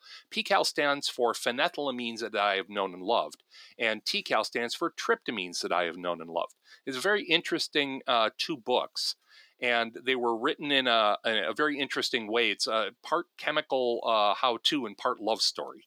PCAL stands for Phenethylamines that I have known and loved, and TCAL stands for Tryptamines that I have known and loved. It's a very interesting uh, two books, and they were written in a, in a very interesting way. It's a part chemical uh, how to and part love story.